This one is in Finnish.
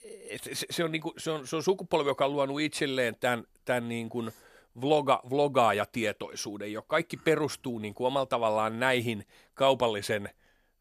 se on, se on sukupolvi, joka on luonut itselleen tämän, tämän niin vloga, vlogaajatietoisuuden, kaikki perustuu niin kuin omalla tavallaan näihin kaupallisen